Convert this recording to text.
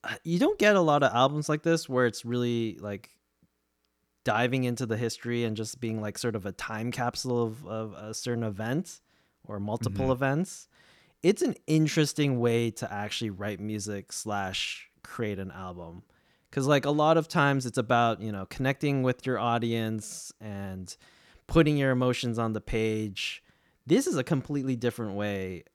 you don't get a lot of albums like this where it's really like diving into the history and just being like sort of a time capsule of, of a certain event or multiple mm-hmm. events. It's an interesting way to actually write music slash create an album. Because, like, a lot of times it's about, you know, connecting with your audience and putting your emotions on the page. This is a completely different way